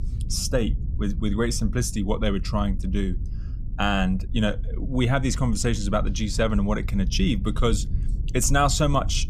state with, with great simplicity what they were trying to do. And you know, we have these conversations about the G seven and what it can achieve because it's now so much